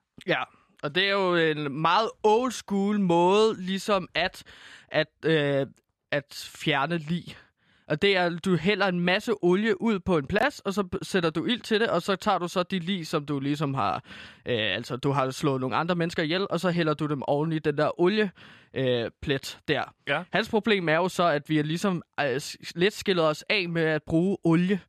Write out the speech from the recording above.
Ja, og det er jo en meget old school måde, ligesom at, at, øh, at fjerne lige. Og det er, du hælder en masse olie ud på en plads, og så sætter du ild til det, og så tager du så de lige, som du ligesom har, øh, altså du har slået nogle andre mennesker ihjel, og så hælder du dem oven i den der olieplet øh, der. Ja. Hans problem er jo så, at vi er ligesom øh, lidt os af med at bruge olie